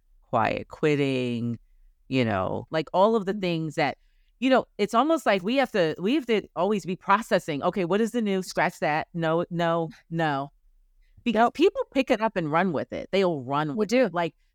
quiet quitting, you know, like all of the things that, you know, it's almost like we have to we have to always be processing. Okay, what is the new scratch that? No, no, no, because nope. people pick it up and run with it. They'll run. We we'll do it. like